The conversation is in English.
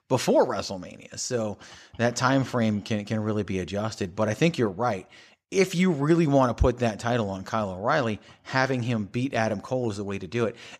before WrestleMania, so that time frame can can really be adjusted. But I think you're right. If you really want to put that title on Kyle O'Reilly, having him beat Adam Cole is the way to do it.